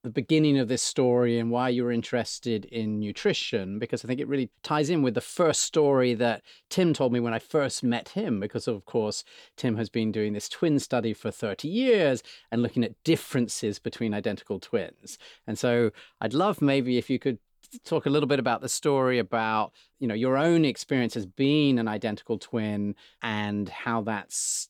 the beginning of this story and why you're interested in nutrition, because I think it really ties in with the first story that Tim told me when I first met him. Because, of course, Tim has been doing this twin study for 30 years and looking at differences between identical twins. And so I'd love maybe if you could. Talk a little bit about the story about you know your own experience as being an identical twin and how that's